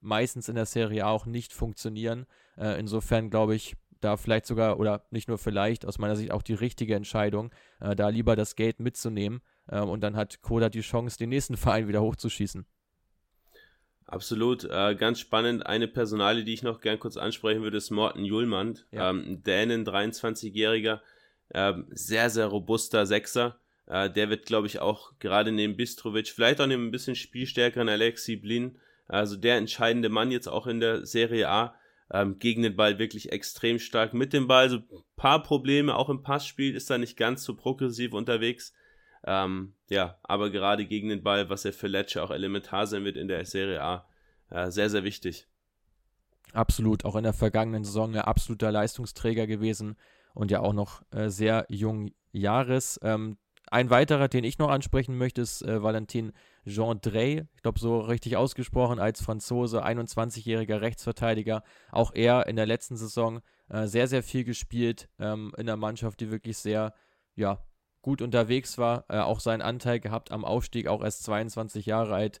meistens in der Serie auch nicht funktionieren. Insofern glaube ich da vielleicht sogar oder nicht nur vielleicht aus meiner Sicht auch die richtige Entscheidung, da lieber das Geld mitzunehmen und dann hat Koda die Chance, den nächsten Verein wieder hochzuschießen. Absolut, äh, ganz spannend. Eine Personale, die ich noch gern kurz ansprechen würde, ist Morten ein ja. ähm, Dänen, 23-Jähriger, ähm, sehr, sehr robuster Sechser. Äh, der wird, glaube ich, auch gerade neben Bistrovic, vielleicht auch neben ein bisschen Spielstärkeren, Alexi Blin, also der entscheidende Mann jetzt auch in der Serie A, ähm, gegen den Ball wirklich extrem stark mit dem Ball. so also paar Probleme auch im Passspiel, ist da nicht ganz so progressiv unterwegs. Ähm, ja, aber gerade gegen den Ball, was ja für Letscher auch elementar sein wird in der Serie A, äh, sehr, sehr wichtig. Absolut. Auch in der vergangenen Saison ein absoluter Leistungsträger gewesen und ja auch noch äh, sehr jung Jahres. Ähm, ein weiterer, den ich noch ansprechen möchte, ist äh, Valentin Gendre. Ich glaube, so richtig ausgesprochen als Franzose, 21-jähriger Rechtsverteidiger. Auch er in der letzten Saison äh, sehr, sehr viel gespielt ähm, in der Mannschaft, die wirklich sehr, ja, gut unterwegs war, äh, auch seinen Anteil gehabt am Aufstieg, auch erst 22 Jahre alt,